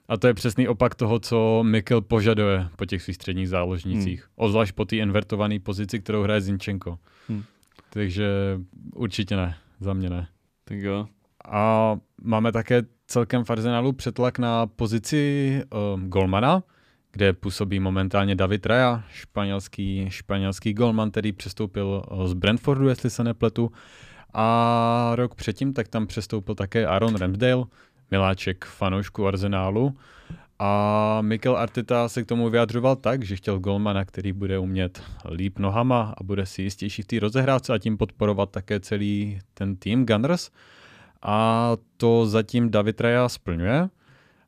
A to je přesný opak toho, co Mikkel požaduje po těch svých středních záložnicích mm. Ozvlášť po té invertované pozici, kterou hraje Zinčenko. Mm. Takže určitě ne, za mě ne. Tak jo. A máme také celkem v Arzenalu přetlak na pozici uh, Golmana kde působí momentálně David Raja, španělský, španělský golman, který přestoupil z Brentfordu, jestli se nepletu. A rok předtím tak tam přestoupil také Aaron Remdale, miláček fanoušku Arsenálu. A Mikel Arteta se k tomu vyjadřoval tak, že chtěl golmana, který bude umět líp nohama a bude si jistější v té rozehrávce a tím podporovat také celý ten tým Gunners. A to zatím David Raja splňuje.